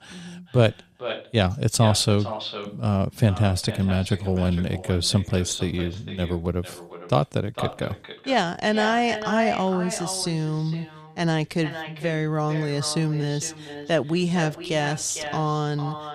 But yeah, it's also uh, fantastic and magical when it goes someplace that you never would have thought that it could go. Yeah, and I, I always assume. And I could very wrongly assume this that we have guests on